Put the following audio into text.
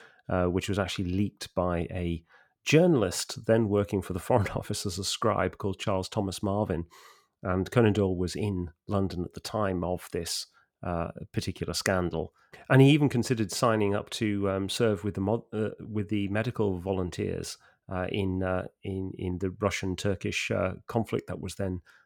uh, which was actually leaked by a journalist then working for the Foreign Office as a scribe called Charles Thomas Marvin, and Conan Doyle was in London at the time of this. Uh, a particular scandal, and he even considered signing up to um, serve with the mo- uh, with the medical volunteers uh, in, uh, in, in the Russian-Turkish uh, conflict that was then